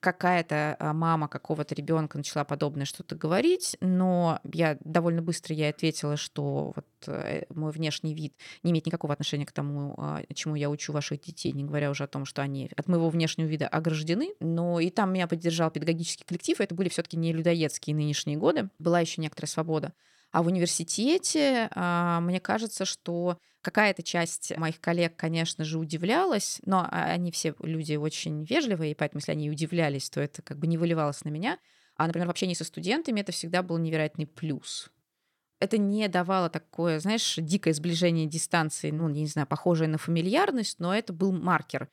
какая-то мама какого-то ребенка начала подобное что-то говорить, но я довольно быстро я ответила, что вот мой внешний вид не имеет никакого отношения к тому, чему я учу ваших детей, не говоря уже о том, что они от моего внешнего вида ограждены. Но и там меня поддержал педагогический коллектив, и это были все-таки не людоедские нынешние годы, была еще некоторая свобода. А в университете, мне кажется, что Какая-то часть моих коллег, конечно же, удивлялась, но они все люди очень вежливые, и поэтому, если они удивлялись, то это как бы не выливалось на меня. А, например, в общении со студентами это всегда был невероятный плюс. Это не давало такое, знаешь, дикое сближение дистанции, ну, не знаю, похожее на фамильярность, но это был маркер